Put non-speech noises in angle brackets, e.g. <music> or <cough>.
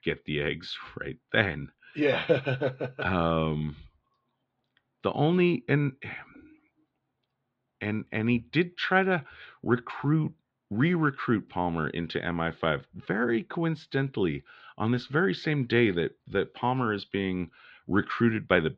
get the eggs right then yeah <laughs> um, the only and and and he did try to recruit re-recruit Palmer into mi5 very coincidentally on this very same day that that Palmer is being recruited by the